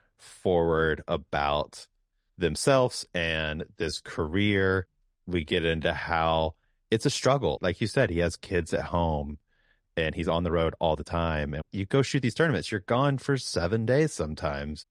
forward about themselves and this career. We get into how it's a struggle. Like you said, he has kids at home and he's on the road all the time. And you go shoot these tournaments, you're gone for seven days sometimes.